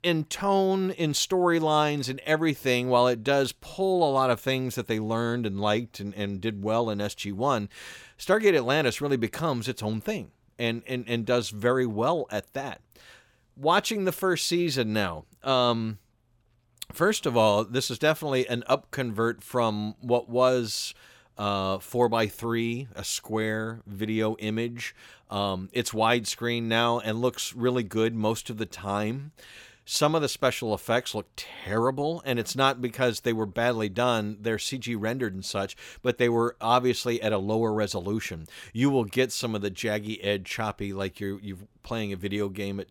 in tone, in storylines, and everything, while it does pull a lot of things that they learned and liked and, and did well in SG One, Stargate Atlantis really becomes its own thing and, and and does very well at that. Watching the first season now, um First of all, this is definitely an upconvert from what was uh, 4x3, a square video image. Um, it's widescreen now and looks really good most of the time. Some of the special effects look terrible, and it's not because they were badly done, they're CG rendered and such, but they were obviously at a lower resolution. You will get some of the jaggy edge choppy, like you're, you've Playing a video game at